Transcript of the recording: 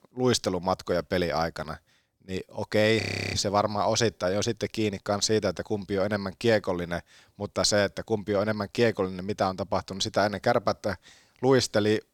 luistelumatkoja peli aikana niin okei, se varmaan osittain jo sitten kiinni siitä, että kumpi on enemmän kiekollinen, mutta se, että kumpi on enemmän kiekollinen, mitä on tapahtunut, sitä ennen kärpättä luisteli